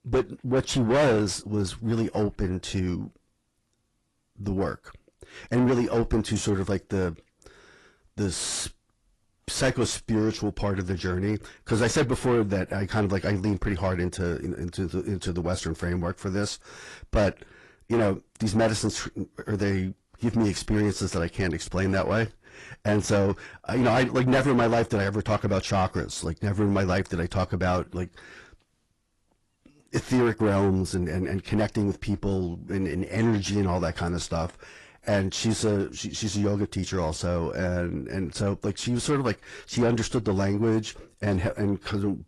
but what she was was really open to the work and really open to sort of like the the sp- psychospiritual part of the journey because I said before that I kind of like I lean pretty hard into into the, into the western framework for this but you know these medicines or they give me experiences that I can't explain that way and so you know I like never in my life did I ever talk about chakras like never in my life did I talk about like etheric realms and and, and connecting with people and, and energy and all that kind of stuff. And she's a she, she's a yoga teacher also, and and so like she was sort of like she understood the language and and kind of